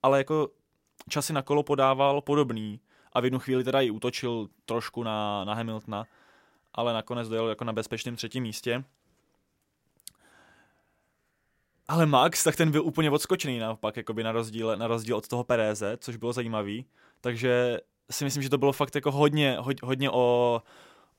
ale jako časy na kolo podával podobný a v jednu chvíli teda i utočil trošku na, na Hamiltona, ale nakonec dojel jako na bezpečném třetím místě. Ale Max tak ten byl úplně odskočený naopak jako by na, na rozdíl od toho Peréze, což bylo zajímavý. Takže si myslím, že to bylo fakt jako hodně, hodně o